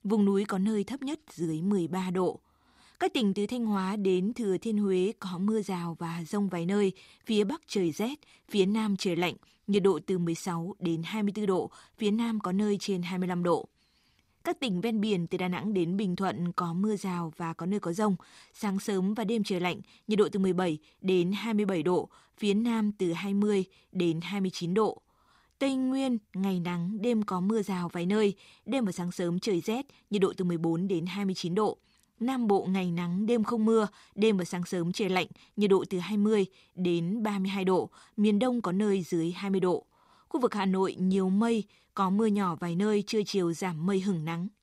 Vùng núi có nơi thấp nhất dưới 13 độ. Các tỉnh từ Thanh Hóa đến Thừa Thiên Huế có mưa rào và rông vài nơi, phía Bắc trời rét, phía Nam trời lạnh, nhiệt độ từ 16 đến 24 độ, phía Nam có nơi trên 25 độ. Các tỉnh ven biển từ Đà Nẵng đến Bình Thuận có mưa rào và có nơi có rông, sáng sớm và đêm trời lạnh, nhiệt độ từ 17 đến 27 độ, phía Nam từ 20 đến 29 độ. Tây Nguyên, ngày nắng, đêm có mưa rào vài nơi, đêm và sáng sớm trời rét, nhiệt độ từ 14 đến 29 độ. Nam Bộ ngày nắng, đêm không mưa, đêm và sáng sớm trời lạnh, nhiệt độ từ 20 đến 32 độ, miền Đông có nơi dưới 20 độ. Khu vực Hà Nội nhiều mây, có mưa nhỏ vài nơi, trưa chiều giảm mây hửng nắng,